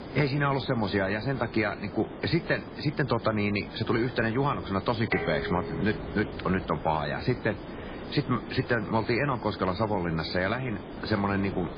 ei siinä ollut semmoisia. Ja sen takia, niin kuin, ja sitten, sitten tota, niin, niin, se tuli yhtenä juhannuksena tosi kipeäksi. Mä ajattelin, että nyt, nyt, nyt on, nyt paha. Ja sitten, sit, sitten, me, sitten me oltiin koskella Savonlinnassa ja lähin semmoinen niin